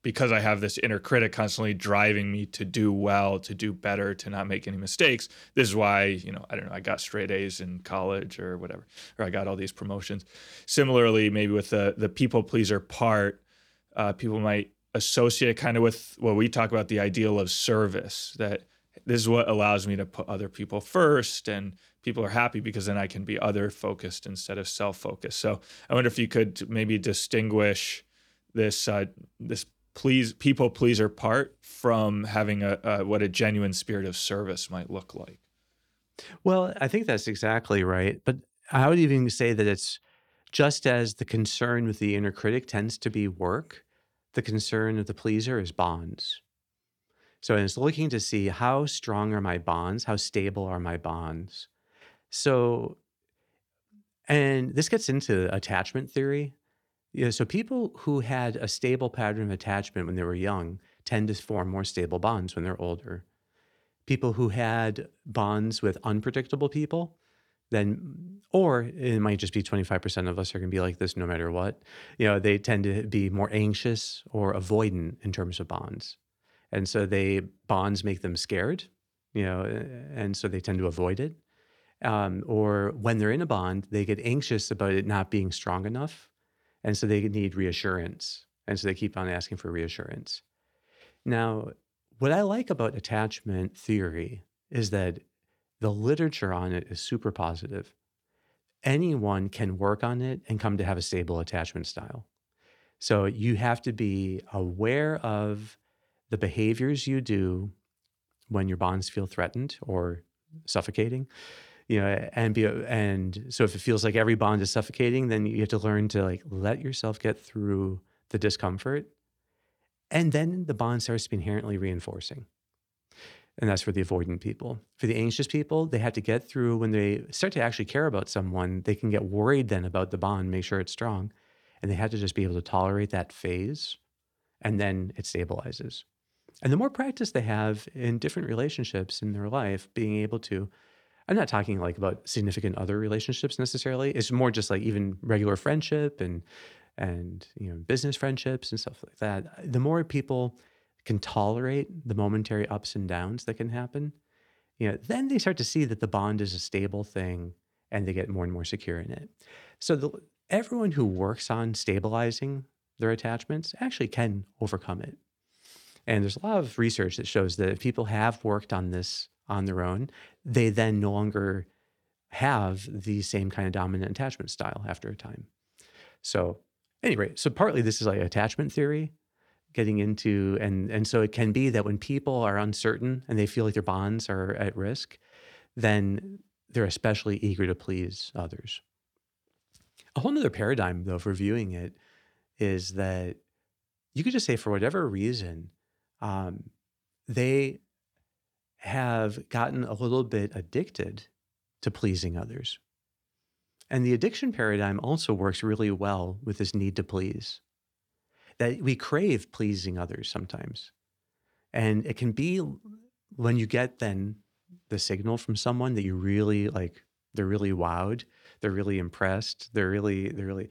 because I have this inner critic constantly driving me to do well, to do better, to not make any mistakes. This is why you know I don't know I got straight A's in college or whatever, or I got all these promotions. Similarly, maybe with the the people pleaser part, uh, people might associate kind of with what well, we talk about the ideal of service that this is what allows me to put other people first and people are happy because then i can be other focused instead of self focused. so i wonder if you could maybe distinguish this uh, this please people pleaser part from having a uh, what a genuine spirit of service might look like. well i think that's exactly right but i would even say that it's just as the concern with the inner critic tends to be work the concern of the pleaser is bonds so it's looking to see how strong are my bonds, how stable are my bonds. So, and this gets into attachment theory. You know, so people who had a stable pattern of attachment when they were young tend to form more stable bonds when they're older. People who had bonds with unpredictable people, then, or it might just be twenty-five percent of us are going to be like this, no matter what. You know, they tend to be more anxious or avoidant in terms of bonds. And so they bonds make them scared, you know, and so they tend to avoid it. Um, or when they're in a bond, they get anxious about it not being strong enough. And so they need reassurance. And so they keep on asking for reassurance. Now, what I like about attachment theory is that the literature on it is super positive. Anyone can work on it and come to have a stable attachment style. So you have to be aware of. The behaviors you do when your bonds feel threatened or suffocating, you know, and be, and so if it feels like every bond is suffocating, then you have to learn to like let yourself get through the discomfort. And then the bond starts to be inherently reinforcing. And that's for the avoidant people. For the anxious people, they have to get through when they start to actually care about someone, they can get worried then about the bond, make sure it's strong. And they have to just be able to tolerate that phase, and then it stabilizes. And the more practice they have in different relationships in their life, being able to, I'm not talking like about significant other relationships necessarily. It's more just like even regular friendship and, and, you know, business friendships and stuff like that. The more people can tolerate the momentary ups and downs that can happen, you know, then they start to see that the bond is a stable thing and they get more and more secure in it. So the, everyone who works on stabilizing their attachments actually can overcome it. And there's a lot of research that shows that if people have worked on this on their own, they then no longer have the same kind of dominant attachment style after a time. So, anyway, so partly this is like attachment theory, getting into and and so it can be that when people are uncertain and they feel like their bonds are at risk, then they're especially eager to please others. A whole nother paradigm, though, for viewing it, is that you could just say for whatever reason, um, they have gotten a little bit addicted to pleasing others. And the addiction paradigm also works really well with this need to please, that we crave pleasing others sometimes. And it can be when you get then the signal from someone that you really like, they're really wowed, they're really impressed, they're really, they really,